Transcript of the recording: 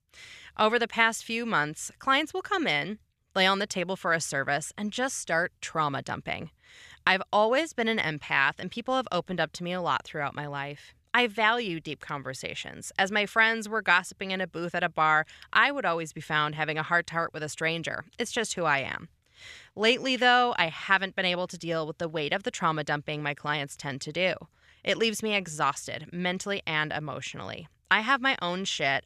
Over the past few months, clients will come in, lay on the table for a service, and just start trauma dumping. I've always been an empath, and people have opened up to me a lot throughout my life. I value deep conversations. As my friends were gossiping in a booth at a bar, I would always be found having a heart to heart with a stranger. It's just who I am. Lately, though, I haven't been able to deal with the weight of the trauma dumping my clients tend to do. It leaves me exhausted, mentally and emotionally i have my own shit